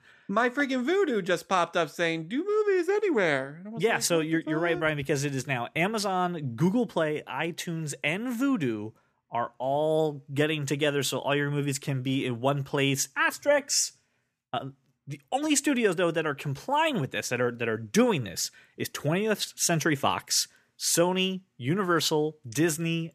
My freaking voodoo just popped up saying, Do movies anywhere. I don't yeah, so you're, you're right, Brian, because it is now Amazon, Google Play, iTunes, and Voodoo are all getting together so all your movies can be in one place. Asterix. Uh, the only studios, though, that are complying with this, that are that are doing this, is 20th Century Fox, Sony, Universal, Disney,